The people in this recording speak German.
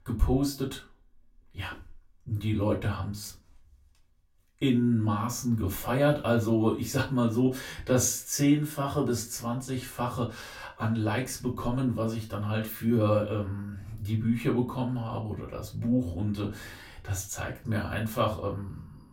gepostet. Ja, die Leute haben es in maßen gefeiert also ich sag mal so dass zehnfache bis zwanzigfache an likes bekommen was ich dann halt für ähm, die bücher bekommen habe oder das buch und äh, das zeigt mir einfach ähm,